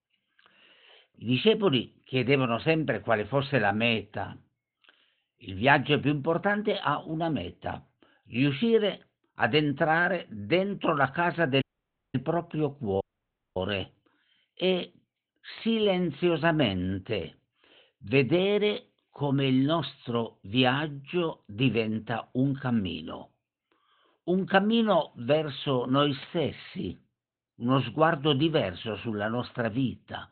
i discepoli chiedevano sempre quale fosse la meta il viaggio più importante ha una meta riuscire ad entrare dentro la casa del proprio cuore e silenziosamente vedere come il nostro viaggio diventa un cammino un cammino verso noi stessi uno sguardo diverso sulla nostra vita